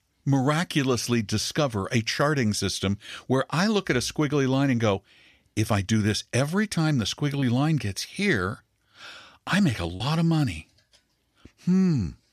miraculously discover a charting system where I look at a squiggly line and go, if I do this every time the squiggly line gets here, I make a lot of money. Hmm.